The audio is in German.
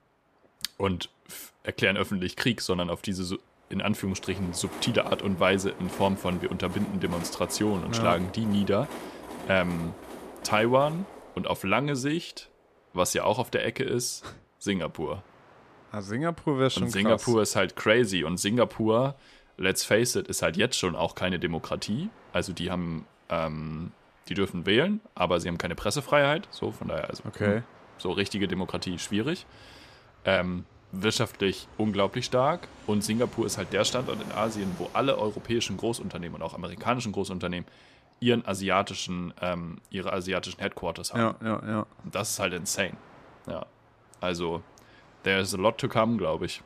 und f- erklären öffentlich Krieg, sondern auf diese. So- in Anführungsstrichen subtile Art und Weise in Form von wir unterbinden Demonstrationen und ja. schlagen die nieder. Ähm, Taiwan und auf lange Sicht, was ja auch auf der Ecke ist, Singapur. Ah, also Singapur wäre schon. Und Singapur krass. ist halt crazy und Singapur, let's face it, ist halt jetzt schon auch keine Demokratie. Also die haben, ähm, die dürfen wählen, aber sie haben keine Pressefreiheit. So, von daher also okay. so richtige Demokratie schwierig. Ähm, wirtschaftlich unglaublich stark und Singapur ist halt der Standort in Asien, wo alle europäischen Großunternehmen und auch amerikanischen Großunternehmen ihren asiatischen ähm, ihre asiatischen Headquarters haben. Ja, ja, ja. Und das ist halt insane. Ja, also there is a lot to come, glaube ich.